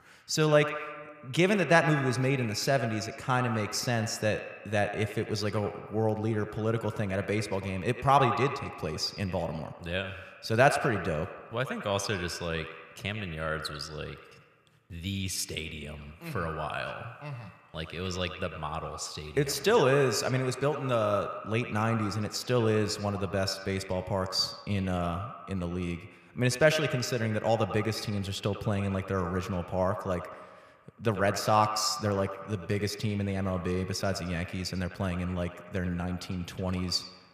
So, like, Given that that movie was made in the seventies, it kind of makes sense that that if it was like a world leader political thing at a baseball game, it probably did take place in Baltimore. Yeah, so that's pretty dope. Well, I think also just like Camden Yards was like the stadium mm-hmm. for a while. Mm-hmm. Like it was like the model stadium. It still is. I mean, it was built in the late nineties, and it still is one of the best baseball parks in uh in the league. I mean, especially considering that all the biggest teams are still playing in like their original park, like. The Red Sox, they're like the biggest team in the MLB besides the Yankees, and they're playing in like their 1920s,